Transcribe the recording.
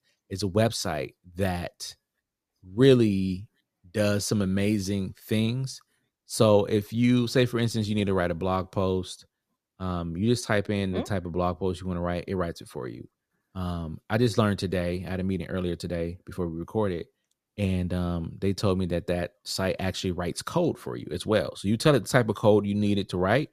is a website that Really does some amazing things. So, if you say, for instance, you need to write a blog post, um, you just type in mm-hmm. the type of blog post you want to write, it writes it for you. Um, I just learned today at a meeting earlier today before we recorded, and um, they told me that that site actually writes code for you as well. So, you tell it the type of code you need it to write,